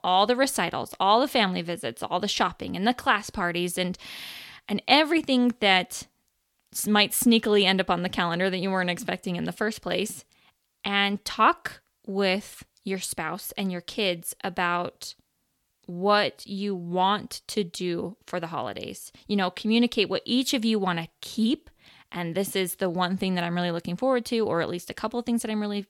all the recitals all the family visits all the shopping and the class parties and and everything that might sneakily end up on the calendar that you weren't expecting in the first place. And talk with your spouse and your kids about what you want to do for the holidays. You know, communicate what each of you want to keep. And this is the one thing that I'm really looking forward to, or at least a couple of things that I'm really